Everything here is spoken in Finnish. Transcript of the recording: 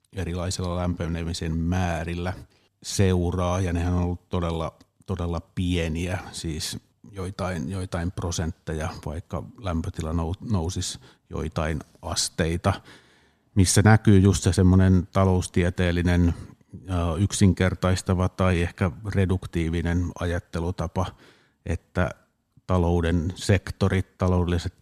erilaisilla lämpenemisen määrillä seuraa, ja nehän on ollut todella, todella pieniä, siis joitain, joitain prosentteja, vaikka lämpötila nous, nousisi joitain asteita, missä näkyy just se semmoinen taloustieteellinen yksinkertaistava tai ehkä reduktiivinen ajattelutapa, että talouden sektorit, taloudelliset